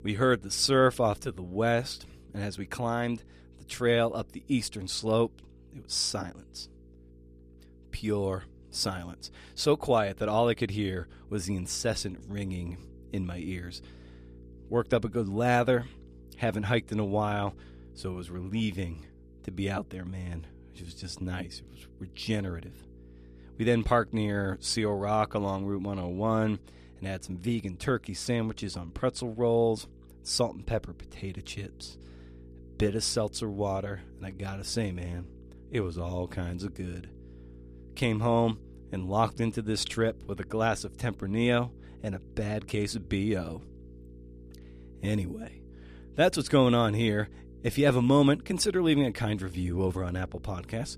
We heard the surf off to the west, and as we climbed the trail up the eastern slope. It was silence. Pure silence. So quiet that all I could hear was the incessant ringing in my ears. Worked up a good lather. Haven't hiked in a while, so it was relieving to be out there, man. It was just nice. It was regenerative. We then parked near Seal Rock along Route 101 and had some vegan turkey sandwiches on pretzel rolls, salt and pepper potato chips, a bit of seltzer water, and I gotta say, man. It was all kinds of good. Came home and locked into this trip with a glass of tempranillo and a bad case of bo. Anyway, that's what's going on here. If you have a moment, consider leaving a kind review over on Apple